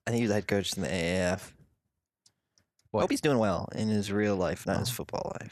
he was the head coach in the AAF. I hope he's doing well in his real life, not no. in his football